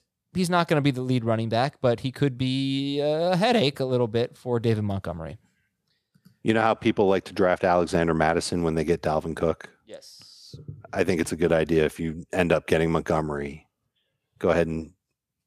he's not going to be the lead running back, but he could be a headache a little bit for David Montgomery. You know how people like to draft Alexander Madison when they get Dalvin Cook? Yes. I think it's a good idea if you end up getting Montgomery, go ahead and